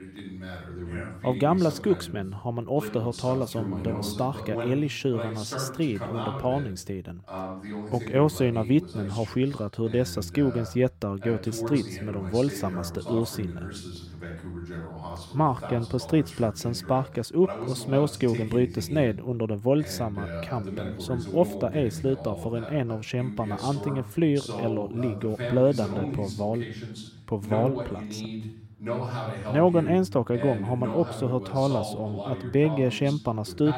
Av gamla skogsmän har man ofta hört talas om de starka älgtjurarnas strid under parningstiden. Och åsyn av vittnen har skildrat hur dessa skogens jättar går till strids med de våldsammaste ursinne. Marken på stridsplatsen sparkas upp och småskogen brytes ned under den våldsamma kampen som ofta är slutar förrän en av kämparna antingen flyr eller ligger blödande på, val- på valplatsen. Någon enstaka gång har man också hört talas om att bägge kämparna